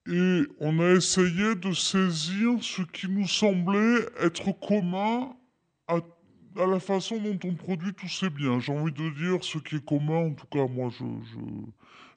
Et on a essayé de saisir ce qui nous semblait être commun à la façon dont on produit tous ces biens. J'ai envie de dire ce qui est commun, en tout cas moi je, je,